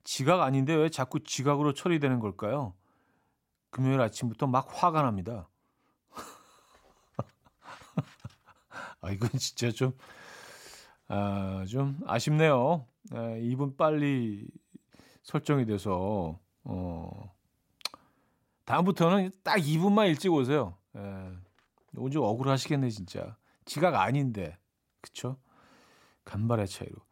지각 아닌데 왜 자꾸 지각으로 처리되는 걸까요? 금요일 아침부터 막 화가 납니다. 아, 이건 진짜 좀, 아, 좀, 아쉽네요. 2분 빨리 설정이 돼서, 어. 다음부터는 딱 2분만 일찍 오세요. 오늘 좀 억울하시겠네, 진짜. 지각 아닌데. 그렇죠 간발의 차이로.